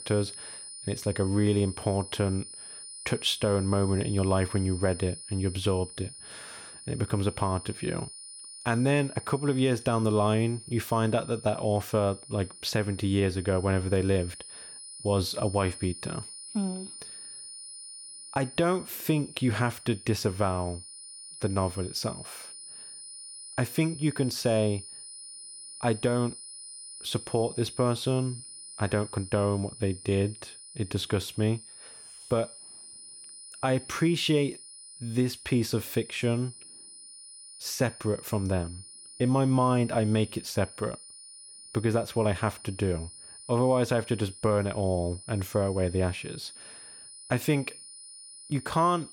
and it's like a really important touchstone moment in your life when you read it and you absorbed it it becomes a part of you and then a couple of years down the line you find out that that author like 70 years ago whenever they lived was a wife beater mm. i don't think you have to disavow the novel itself i think you can say i don't support this person i don't condone what they did it disgusts me but i appreciate this piece of fiction separate from them in my mind i make it separate because that's what i have to do otherwise i have to just burn it all and throw away the ashes i think you can't